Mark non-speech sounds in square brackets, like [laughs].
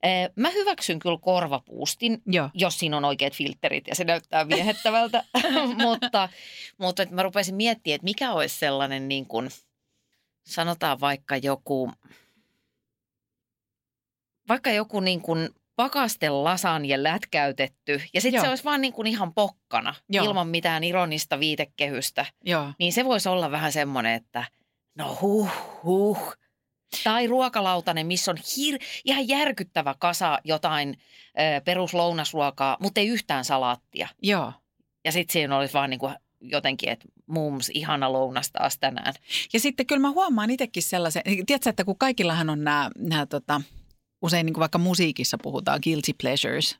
Mä hyväksyn kyllä korvapuustin, Joo. jos siinä on oikeat filterit ja se näyttää viehettävältä. [laughs] [laughs] mutta mutta että mä rupesin miettimään, että mikä olisi sellainen... Niin kuin, Sanotaan vaikka joku, vaikka joku niin pakaste lasan ja lätkäytetty, ja sitten se olisi vaan niin kuin ihan pokkana, Joo. ilman mitään ironista viitekehystä. Joo. Niin se voisi olla vähän semmoinen, että no huh huh, tai ruokalautainen, missä on hir- ihan järkyttävä kasa jotain äh, peruslounasruokaa, mutta ei yhtään salaattia. Joo. Ja sitten siinä olisi vaan niin kuin jotenkin, että mums, ihana lounasta taas tänään. Ja sitten kyllä, mä huomaan itsekin sellaisen, tiedätkö, että kun kaikillahan on nämä, nämä tota, usein niin kuin vaikka musiikissa puhutaan, guilty pleasures,